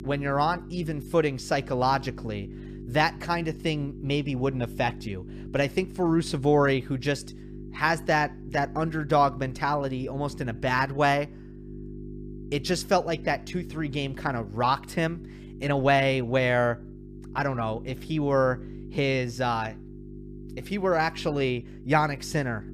when you're on even footing psychologically that kind of thing maybe wouldn't affect you but i think for rusevori who just has that that underdog mentality almost in a bad way it just felt like that 2-3 game kind of rocked him in a way where i don't know if he were his, uh if he were actually Yannick Sinner